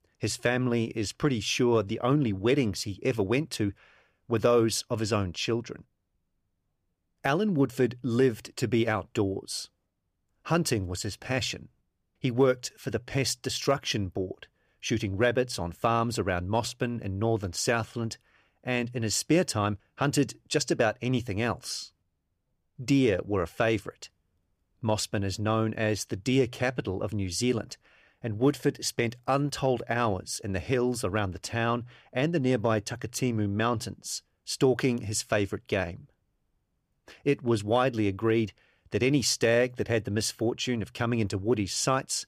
his family is pretty sure the only weddings he ever went to were those of his own children. alan woodford lived to be outdoors hunting was his passion he worked for the pest destruction board shooting rabbits on farms around mosman in northern southland and in his spare time hunted just about anything else deer were a favourite mosman is known as the deer capital of new zealand. And Woodford spent untold hours in the hills around the town and the nearby Takatimu Mountains, stalking his favourite game. It was widely agreed that any stag that had the misfortune of coming into Woody's sights